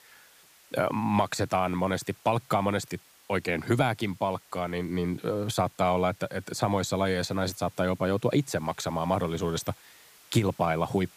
maksetaan monesti palkkaa, monesti oikein hyvääkin palkkaa, niin, niin saattaa olla, että, että samoissa lajeissa naiset saattaa jopa joutua itse maksamaan mahdollisuudesta kilpailla